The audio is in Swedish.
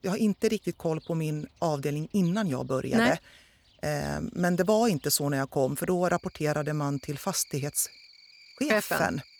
Jag har inte riktigt koll på min avdelning innan jag började. Nej. Men det var inte så när jag kom för då rapporterade man till fastighetschefen. FN.